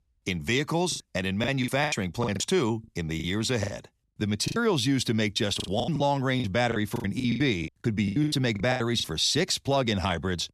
in vehicles and in manufacturing plants too, in the years ahead. The materials used to make just one long range battery for an EV could be used to make batteries for six plug in hybrids